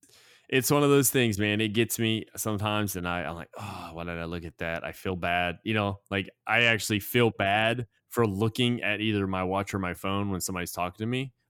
it's one of those things, man. It gets me sometimes, and I, I'm like, oh, why did I look at that? I feel bad. You know, like I actually feel bad for looking at either my watch or my phone when somebody's talking to me.